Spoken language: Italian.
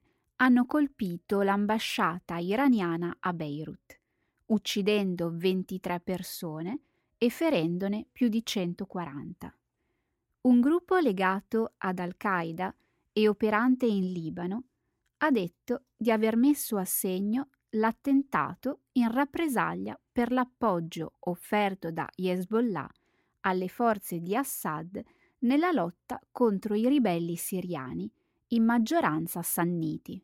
hanno colpito l'ambasciata iraniana a Beirut, uccidendo 23 persone e ferendone più di 140. Un gruppo legato ad Al-Qaeda e operante in Libano ha detto di aver messo a segno l'attentato in rappresaglia. Per l'appoggio offerto da Yesbollah alle forze di Assad nella lotta contro i ribelli siriani, in maggioranza sanniti.